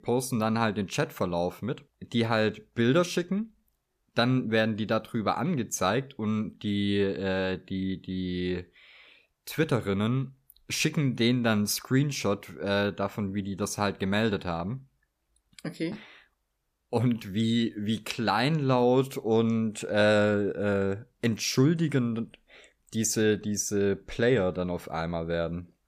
posten dann halt den chatverlauf mit die halt bilder schicken dann werden die darüber angezeigt und die äh, die die twitterinnen schicken denen dann ein screenshot äh, davon wie die das halt gemeldet haben okay und wie wie kleinlaut und äh, äh, entschuldigend diese, diese Player dann auf einmal werden